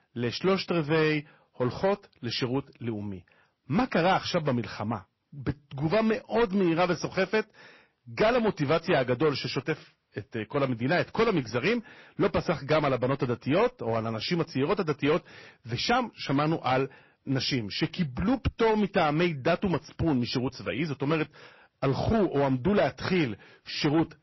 לשלושת רבעי הולכות לשירות לאומי. מה קרה עכשיו במלחמה? בתגובה מאוד מהירה וסוחפת, גל המוטיבציה הגדול ששוטף את כל המדינה, את כל המגזרים, לא פסח גם על הבנות הדתיות או על הנשים הצעירות הדתיות ושם שמענו על נשים שקיבלו פטור מטעמי דת ומצפון משירות צבאי, זאת אומרת הלכו או עמדו להתחיל שירות